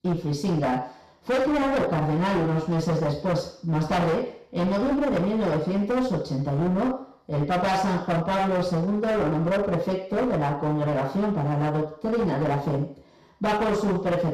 y Frisinga. Fue creado cardenal unos meses después. Más tarde, en noviembre de 1981, el Papa San Juan Pablo II lo nombró prefecto de la Congregación para la Doctrina de la Fe. Bajo su